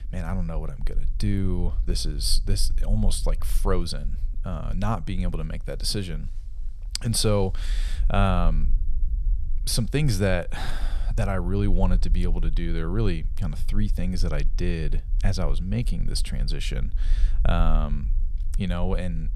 man, I don't know what I'm gonna do. This is this almost like frozen, uh, not being able to make that decision. And so, um some things that that I really wanted to be able to do, there are really kind of three things that I did as I was making this transition. Um, you know, and